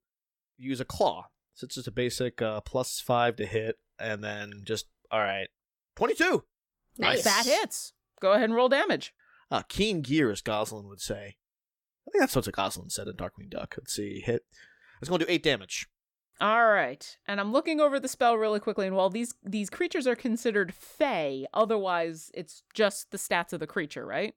Use a claw. So it's just a basic uh plus five to hit, and then just, all right, 22. Nice. nice. That hits. Go ahead and roll damage. Uh, Keen gear, as Goslin would say. I think that's what's a Goslin said in Darkwing Duck. Let's see. Hit. It's going to do eight damage. All right. And I'm looking over the spell really quickly, and while these these creatures are considered fey, otherwise it's just the stats of the creature, right?